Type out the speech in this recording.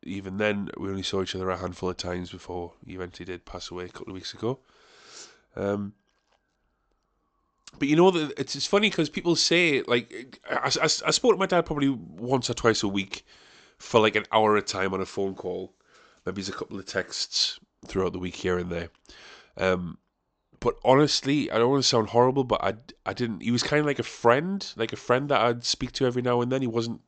even then, we only saw each other a handful of times before he eventually did pass away a couple of weeks ago. Um, but you know that it's funny because people say like I, I, I spoke to my dad probably once or twice a week for like an hour at time on a phone call, maybe it's a couple of texts throughout the week here and there. Um, but honestly, I don't want to sound horrible, but I, I didn't. He was kind of like a friend, like a friend that I'd speak to every now and then. He wasn't,